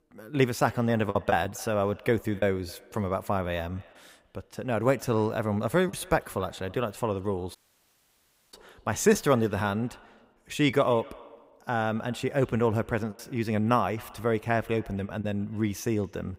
leave a sack on the end of our bed, so I would go through those from about 5 a.m. But uh, no, I'd wait till everyone. I'm very respectful, actually. I do like to follow the rules. My sister, on the other hand, she got up um, and she opened all her presents using a knife to very carefully open them and then resealed them,